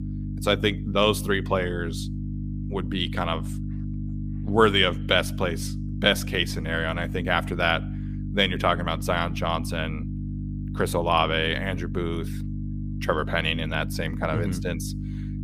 And so I think those three players would be kind of worthy of best place, best case scenario. And I think after that, then you're talking about Zion Johnson. Chris Olave, Andrew Booth, Trevor Penning in that same kind of mm-hmm. instance.